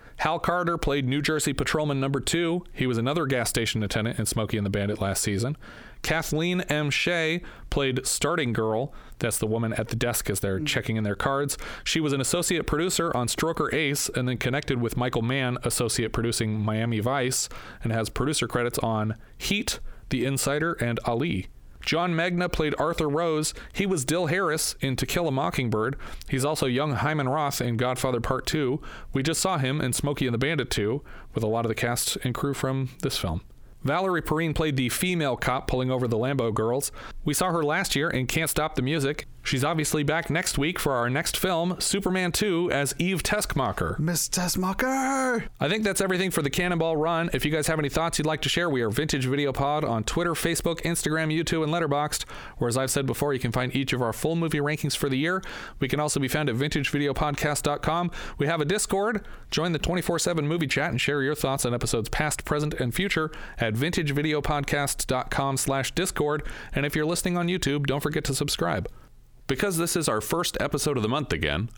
Hal Carter played New Jersey Patrolman number two. He was another gas station attendant in Smokey and the Bandit last season. Kathleen M. Shea played Starting Girl. That's the woman at the desk as they're checking in their cards. She was an associate producer on Stroker Ace and then connected with Michael Mann, associate producing Miami Vice, and has producer credits on Heat, The Insider, and Ali. John Magna played Arthur Rose. He was Dill Harris in To Kill a Mockingbird. He's also young Hyman Roth in Godfather Part 2. We just saw him in Smokey and the Bandit too with a lot of the cast and crew from this film. Valerie Perrine played the female cop pulling over the Lambo Girls. We saw her last year in Can't Stop the Music. She's obviously back next week for our next film, Superman 2, as Eve Teschmacher. Miss Teschmacher! I think that's everything for the Cannonball Run. If you guys have any thoughts you'd like to share, we are Vintage Video Pod on Twitter, Facebook, Instagram, YouTube, and Letterboxd, where, as I've said before, you can find each of our full movie rankings for the year. We can also be found at VintageVideoPodcast.com. We have a Discord. Join the 24-7 movie chat and share your thoughts on episodes past, present, and future at VintageVideoPodcast.com slash Discord. And if you're listening on YouTube, don't forget to subscribe. Because this is our first episode of the month again,